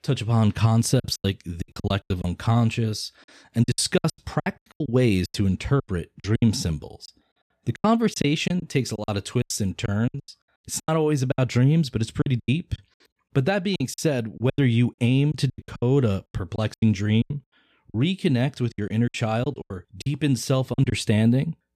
touch upon concepts like the collective unconscious, and discuss practical ways to interpret dream symbols. The conversation takes a lot of twists and turns. It's not always about dreams, but it's pretty deep. But that being said, whether you aim to decode a perplexing dream, reconnect with your inner child, or deepen self understanding,